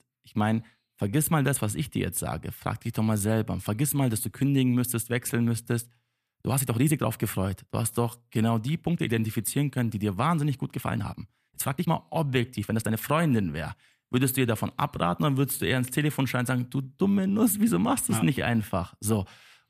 Ich meine, vergiss mal das, was ich dir jetzt sage. Frag dich doch mal selber. Vergiss mal, dass du kündigen müsstest, wechseln müsstest. Du hast dich doch riesig drauf gefreut. Du hast doch genau die Punkte identifizieren können, die dir wahnsinnig gut gefallen haben. Jetzt frag dich mal objektiv, wenn das deine Freundin wäre. Würdest du ihr davon abraten oder würdest du eher ans Telefon schreien und sagen, du dumme Nuss, wieso machst du es ja. nicht einfach? So.